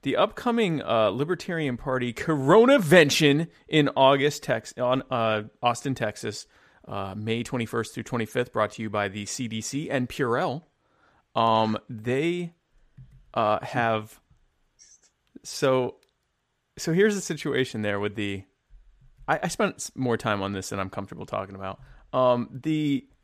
the upcoming, uh, libertarian party Corona invention in August Texas, on, uh, Austin, Texas, uh, May 21st through 25th brought to you by the CDC and Purell. Um, they, uh, have, so, so here's the situation there with the, I, I spent more time on this than I'm comfortable talking about. Um, the.